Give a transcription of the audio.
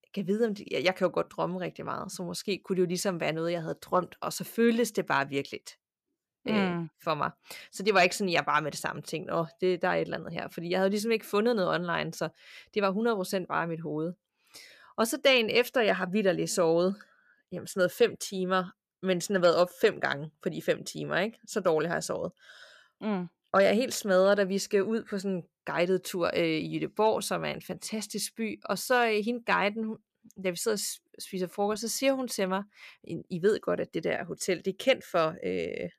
kan vide, jeg, kan jo godt drømme rigtig meget, så måske kunne det jo ligesom være noget, jeg havde drømt, og så føltes det bare virkelig. Mm. Øh, for mig. Så det var ikke sådan, at jeg bare med det samme tænkte, åh, oh, der er et eller andet her. Fordi jeg havde ligesom ikke fundet noget online, så det var 100% bare i mit hoved. Og så dagen efter, jeg har vidderligt sovet, jamen sådan noget fem timer, mens sådan har været op fem gange for de fem timer, ikke? Så dårligt har jeg sovet. Mm. Og jeg er helt smadret, at vi skal ud på sådan en guidetur øh, i Jytteborg, som er en fantastisk by. Og så er øh, hende guiden, hun da vi sidder og spiser frokost, så siger hun til mig, I ved godt, at det der hotel, det er kendt for